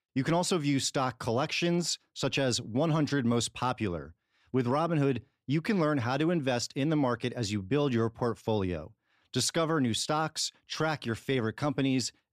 You can also view stock collections such as 100 most popular. With Robinhood, you can learn how to invest in the market as you build your portfolio. Discover new stocks, track your favorite companies,